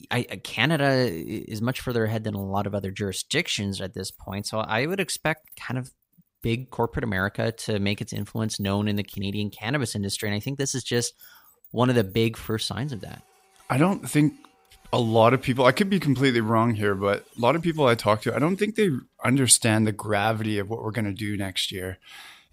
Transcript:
I, Canada is much further ahead than a lot of other jurisdictions at this point. So I would expect kind of big corporate America to make its influence known in the Canadian cannabis industry. And I think this is just one of the big first signs of that. I don't think a lot of people i could be completely wrong here but a lot of people i talk to i don't think they understand the gravity of what we're going to do next year